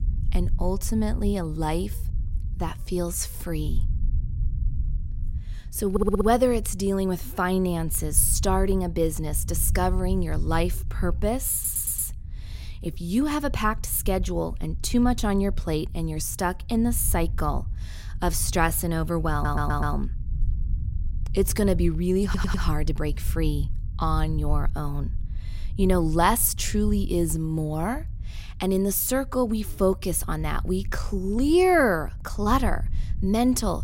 and ultimately a life that feels free. So, whether it's dealing with finances, starting a business, discovering your life purpose, if you have a packed schedule and too much on your plate and you're stuck in the cycle of stress and overwhelm, it's going to be really hard to break free on your own. You know, less truly is more and in the circle we focus on that we clear clutter mental